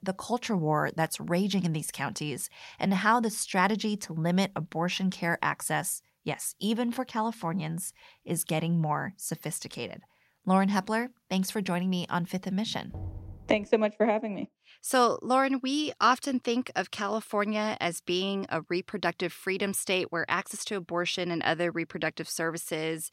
the culture war that's raging in these counties and how the strategy to limit abortion care access, yes, even for Californians, is getting more sophisticated. Lauren Hepler, thanks for joining me on Fifth Admission. Thanks so much for having me. So, Lauren, we often think of California as being a reproductive freedom state where access to abortion and other reproductive services